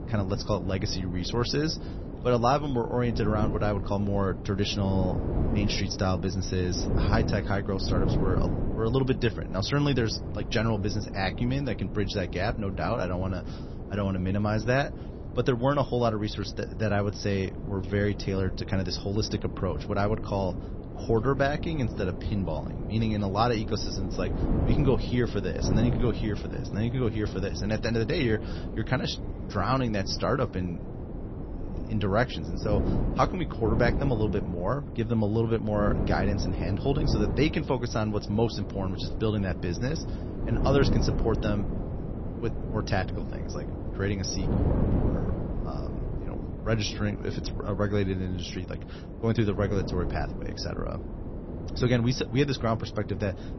kind of, let's call it legacy resources, but a lot of them were oriented around what I would call more traditional Main Street style businesses. High tech, high growth startups were a, were a little bit different. Now, certainly there's like general business acumen that can bridge that gap, no doubt. I don't wanna, I don't want to minimize that, but there weren't a whole lot of resources that, that I would say were very tailored to kind of this holistic approach. What I would call quarterbacking instead of pinballing, meaning in a lot of ecosystems, it's like we can go here for this, and then you can go here for this, and then you can go here for this, and at the end of the day, you're you're kind of sh- drowning that startup in in directions. And so, how can we quarterback them a little bit more? Give them a little bit more guidance and handholding so that they can focus on what's most important, which is building that business, and others can support them. With more tactical things like creating a C Corp or um, you know, registering if it's a regulated industry, like going through the regulatory pathway, et cetera. So again, we we had this ground perspective that